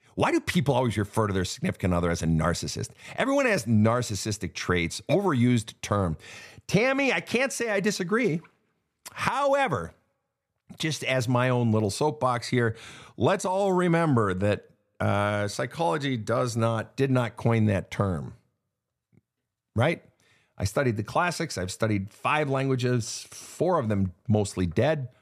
why do people always refer to their significant other as a narcissist? Everyone has narcissistic traits, overused term. Tammy, I can't say I disagree. However, just as my own little soapbox here, let's all remember that uh, psychology does not, did not coin that term, right? I studied the classics, I've studied five languages, four of them mostly dead,